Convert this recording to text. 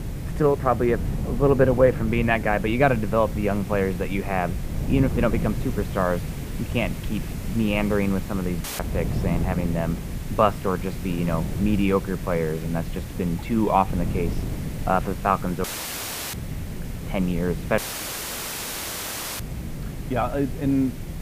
still probably a little bit away from being that guy, but you got to develop the young players that you have. Even if they don't become superstars, you can't keep meandering with some of these draft picks and having them bust or just be, you know, mediocre players. And that's just been too often the case uh, for the Falcons over 10 years, especially Yeah. And,